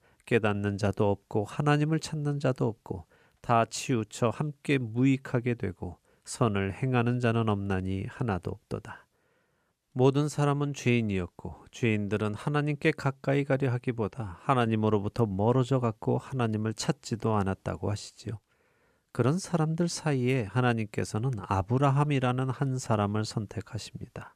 깨닫는 자도 없고 하나님을 찾는 자도 없고 다 치우쳐 함께 무익하게 되고 선을 행하는 자는 없나니 하나도 없도다. 모든 사람은 죄인이었고, 죄인들은 하나님께 가까이 가려 하기보다 하나님으로부터 멀어져 갔고 하나님을 찾지도 않았다고 하시지요. 그런 사람들 사이에 하나님께서는 아브라함이라는 한 사람을 선택하십니다.